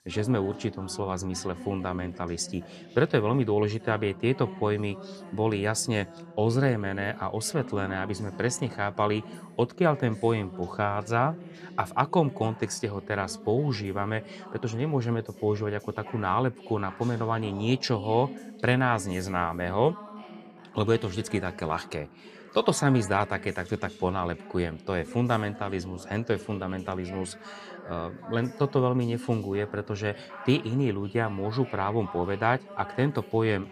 že sme v určitom slova zmysle fundamentalisti. Preto je veľmi dôležité, aby aj tieto pojmy boli jasne ozrejmené a osvetlené, aby sme presne chápali, odkiaľ ten pojem pochádza a v akom kontexte ho teraz používame, pretože nemôžeme to používať ako takú nálepku na pomenovanie niečoho pre nás neznámeho, lebo je to vždycky také ľahké. Toto sa mi zdá také, tak to tak ponálepkujem. To je fundamentalizmus, hen to je fundamentalizmus, len toto veľmi nefunguje, pretože tí iní ľudia môžu právom povedať, ak tento pojem